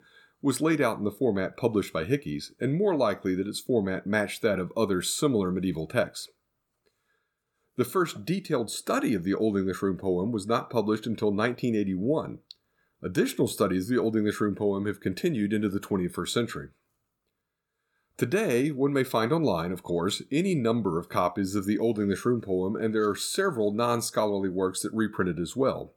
Was laid out in the format published by Hickey's, and more likely that its format matched that of other similar medieval texts. The first detailed study of the Old English Room poem was not published until 1981. Additional studies of the Old English Room poem have continued into the 21st century. Today, one may find online, of course, any number of copies of the Old English Room poem, and there are several non scholarly works that reprinted as well.